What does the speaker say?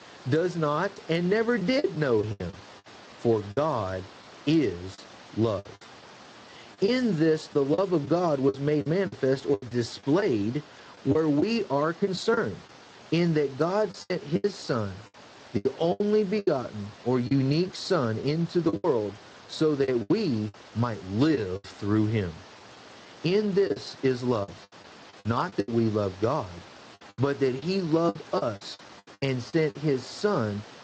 does not and never did know Him. For God is love. In this, the love of God was made manifest or displayed where we are concerned, in that God sent His Son, the only begotten or unique Son, into the world so that we might live through Him. In this is love, not that we loved God, but that He loved us. And sent his son